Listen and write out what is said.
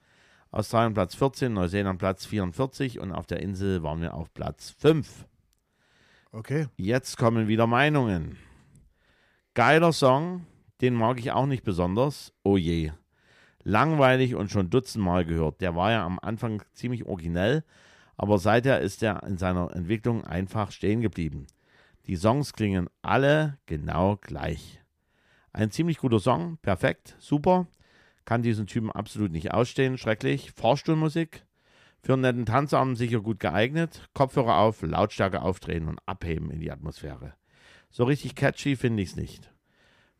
Australien Platz 14, Neuseeland Platz 44 und auf der Insel waren wir auf Platz 5. Okay. Jetzt kommen wieder Meinungen. Geiler Song. Den mag ich auch nicht besonders. Oh je. Langweilig und schon dutzendmal gehört. Der war ja am Anfang ziemlich originell, aber seither ist er in seiner Entwicklung einfach stehen geblieben. Die Songs klingen alle genau gleich. Ein ziemlich guter Song. Perfekt. Super. Kann diesen Typen absolut nicht ausstehen. Schrecklich. Fahrstuhlmusik. Für einen netten Tanzarm sicher gut geeignet. Kopfhörer auf, Lautstärke aufdrehen und abheben in die Atmosphäre. So richtig catchy finde ich es nicht.